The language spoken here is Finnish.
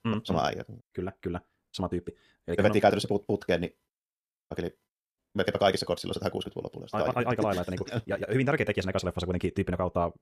Mm, Sama äijä. Mm. Kyllä, kyllä. Sama tyyppi. Eli se on... käytännössä putkeen, niin Eli melkeinpä kaikissa kotsilla on se tähän 60-luvun lopulle. aika lailla. Että niinku... ja, ja hyvin tärkeä tekijä sen ekassa leffassa kuitenkin tyyppi, joka auttaa